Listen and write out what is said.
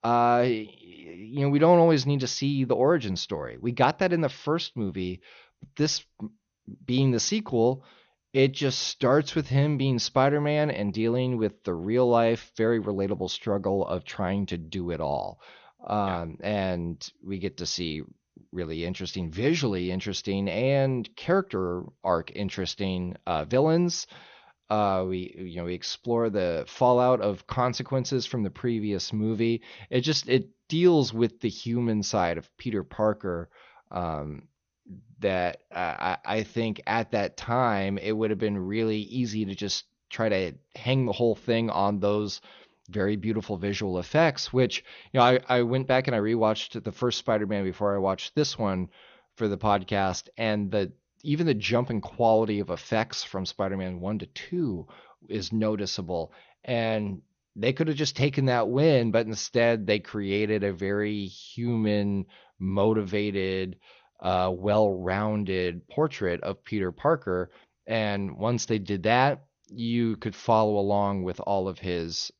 uh, you know, we don't always need to see the origin story. We got that in the first movie. This being the sequel, it just starts with him being Spider Man and dealing with the real life, very relatable struggle of trying to do it all. Um, yeah. And we get to see really interesting, visually interesting, and character arc interesting uh, villains. Uh, we, you know, we explore the fallout of consequences from the previous movie. It just, it deals with the human side of Peter Parker um, that I, I think at that time, it would have been really easy to just try to hang the whole thing on those very beautiful visual effects, which, you know, I, I went back and I rewatched the first Spider-Man before I watched this one for the podcast. And the... Even the jump in quality of effects from Spider Man 1 to 2 is noticeable. And they could have just taken that win, but instead they created a very human, motivated, uh, well rounded portrait of Peter Parker. And once they did that, you could follow along with all of his